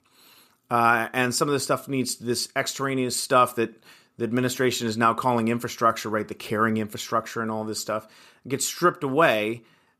uh, and some of this stuff needs this extraneous stuff that the administration is now calling infrastructure right the caring infrastructure and all this stuff gets stripped away